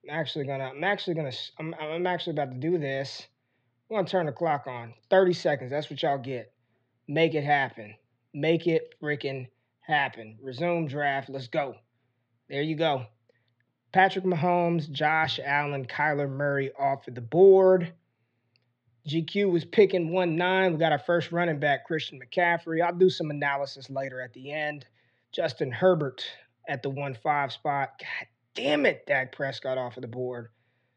I'm actually gonna I'm actually gonna I'm, I'm actually about to do this. I want to turn the clock on. 30 seconds. That's what y'all get. Make it happen. Make it freaking happen. Resume draft. Let's go. There you go. Patrick Mahomes, Josh Allen, Kyler Murray off of the board. GQ was picking 1-9. We got our first running back, Christian McCaffrey. I'll do some analysis later at the end. Justin Herbert at the 1-5 spot. God damn it, Dak Prescott off of the board.